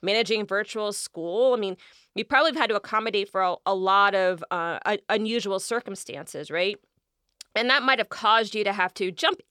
managing virtual school, I mean, we probably have had to accommodate for a, a lot of uh, unusual circumstances, right? And that might have caused you to have to jump